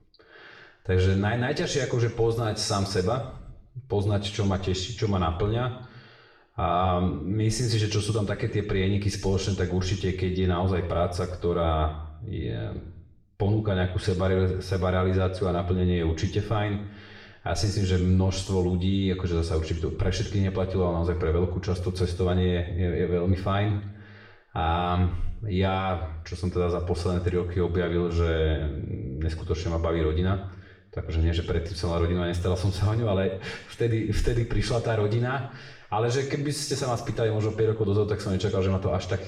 Takže najťažšie akože poznať sám seba, poznať čo ma teší, čo ma naplňa. A myslím si, že čo sú tam také tie prieniky spoločné, tak určite, keď je naozaj práca, ktorá je, ponúka nejakú sebarializáciu a naplnenie, je určite fajn. A ja si myslím, že množstvo ľudí, akože zase určite by to pre všetkých neplatilo, ale naozaj pre veľkú časť to cestovanie je, je, je veľmi fajn. A ja, čo som teda za posledné 3 roky objavil, že neskutočne ma baví rodina. Takže nie, že predtým som mal rodinu a nestaral som sa o ňu, ale vtedy, vtedy prišla tá rodina. Ale že keby ste sa ma spýtali možno 5 rokov dozadu, tak som nečakal, že ma to až tak